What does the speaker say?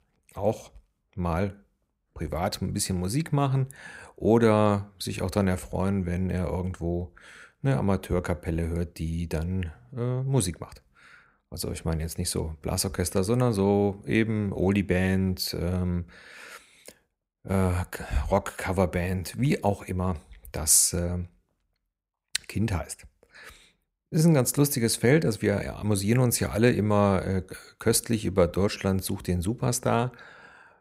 auch mal. Privat ein bisschen Musik machen oder sich auch dann erfreuen, wenn er irgendwo eine Amateurkapelle hört, die dann äh, Musik macht. Also ich meine jetzt nicht so Blasorchester, sondern so eben oli band rock ähm, äh, Rock-Cover-Band, wie auch immer das äh, Kind heißt. Es ist ein ganz lustiges Feld, dass also wir amüsieren uns ja alle immer äh, köstlich über Deutschland, sucht den Superstar.